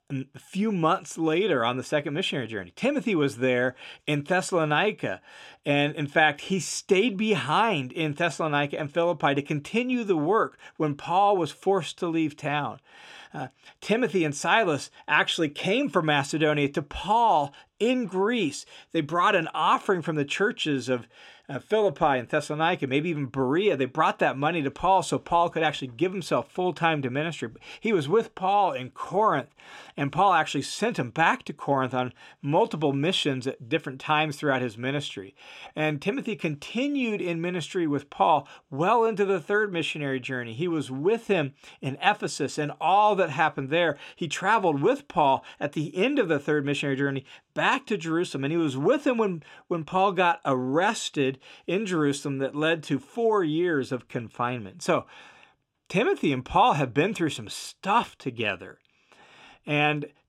a few months later on the second missionary journey. Timothy was there in Thessalonica, and in fact, he stayed behind in Thessalonica and Philippi to continue the work when Paul was forced to leave town. Uh, Timothy and Silas actually came from Macedonia to Paul. In Greece, they brought an offering from the churches of Philippi and Thessalonica, maybe even Berea. They brought that money to Paul so Paul could actually give himself full time to ministry. He was with Paul in Corinth, and Paul actually sent him back to Corinth on multiple missions at different times throughout his ministry. And Timothy continued in ministry with Paul well into the third missionary journey. He was with him in Ephesus and all that happened there. He traveled with Paul at the end of the third missionary journey back to jerusalem and he was with him when, when paul got arrested in jerusalem that led to four years of confinement so timothy and paul have been through some stuff together and